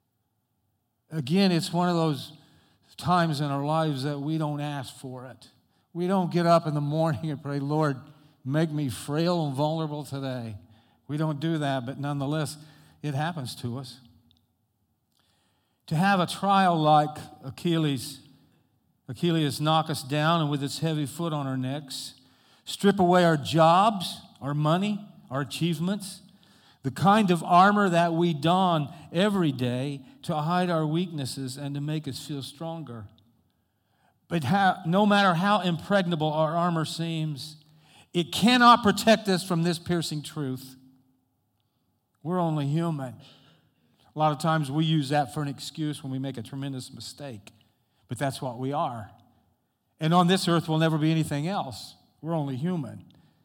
Again, it's one of those times in our lives that we don't ask for it. We don't get up in the morning and pray, "Lord, make me frail and vulnerable today." We don't do that, but nonetheless, it happens to us. To have a trial like Achilles, Achilles knock us down and with its heavy foot on our necks, strip away our jobs. Our money, our achievements, the kind of armor that we don every day to hide our weaknesses and to make us feel stronger. But how, no matter how impregnable our armor seems, it cannot protect us from this piercing truth. We're only human. A lot of times we use that for an excuse when we make a tremendous mistake, but that's what we are. And on this earth, we'll never be anything else. We're only human.